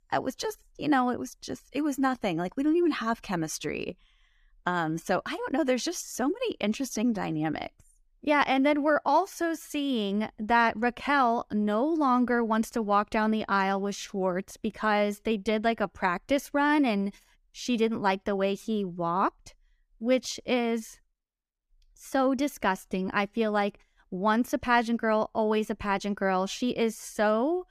it was just you know it was just it was nothing like we don't even have chemistry um so i don't know there's just so many interesting dynamics yeah and then we're also seeing that Raquel no longer wants to walk down the aisle with Schwartz because they did like a practice run and she didn't like the way he walked which is so disgusting i feel like once a pageant girl, always a pageant girl. She is so